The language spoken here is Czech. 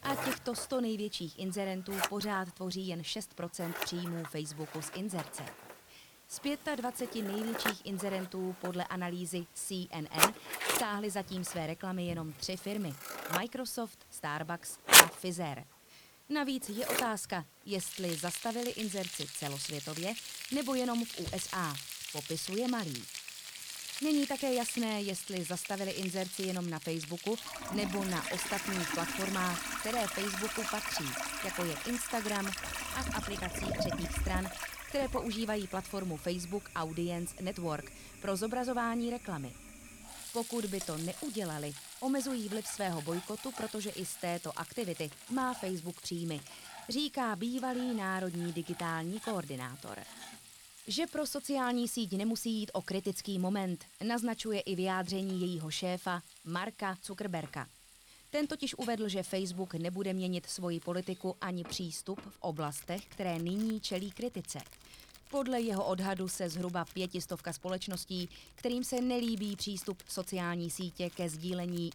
A těchto 100 největších inzerentů pořád tvoří jen 6% příjmů Facebooku z inzerce. Z 25 největších inzerentů podle analýzy CNN stáhly zatím své reklamy jenom tři firmy – Microsoft, Starbucks a Pfizer. Navíc je otázka, jestli zastavili inzerci celosvětově nebo jenom v USA. Popisuje malý. Není také jasné, jestli zastavili inzerci jenom na Facebooku nebo na ostatních platformách, které Facebooku patří, jako je Instagram a v aplikacích třetích stran, které používají platformu Facebook Audience Network pro zobrazování reklamy. Pokud by to neudělali Omezují vliv svého bojkotu, protože i z této aktivity má Facebook příjmy, říká bývalý národní digitální koordinátor. Že pro sociální síť nemusí jít o kritický moment, naznačuje i vyjádření jejího šéfa Marka Zuckerberka. Ten totiž uvedl, že Facebook nebude měnit svoji politiku ani přístup v oblastech, které nyní čelí kritice. Podle jeho odhadu se zhruba pětistovka společností, kterým se nelíbí přístup sociální sítě ke sdílení